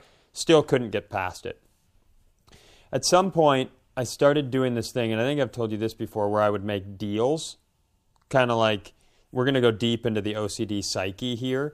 still couldn't get past it. At some point, I started doing this thing, and I think I've told you this before, where I would make deals. Kind of like we're going to go deep into the OCD psyche here.